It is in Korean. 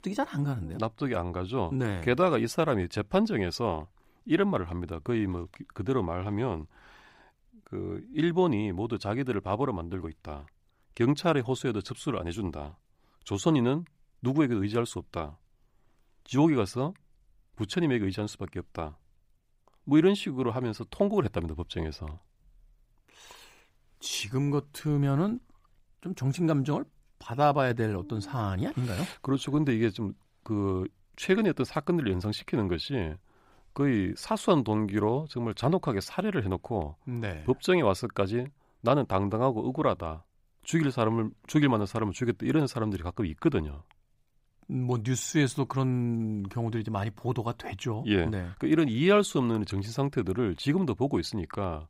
잘안 가는데요. 납득이 안 가죠. 네. 게다가 이 사람이 재판정에서 이런 말을 합니다. 거의 뭐 그대로 말하면 그 일본이 모두 자기들을 바보로 만들고 있다. 경찰의 호소에도 접수를 안해 준다. 조선인은 누구에게도 의지할 수 없다. 지옥에 가서 부처님에게 의지할 수밖에 없다. 뭐 이런 식으로 하면서 통곡을 했다면서 법정에서 지금 같으면은 좀 정신 감정을 받아봐야 될 어떤 사안이 아닌가요? 그렇죠. 근데 이게 좀그 최근에 어떤 사건들을 연상시키는 것이 거의 사소한 동기로 정말 잔혹하게 살해를 해놓고 네. 법정에 왔을까지 나는 당당하고 억울하다. 죽일 사람을 죽일 만한 사람을 죽였다 이런 사람들이 가끔 있거든요. 뭐 뉴스에서도 그런 경우들이 많이 보도가 되죠 예. 네. 그 이런 이해할 수 없는 정신 상태들을 지금도 보고 있으니까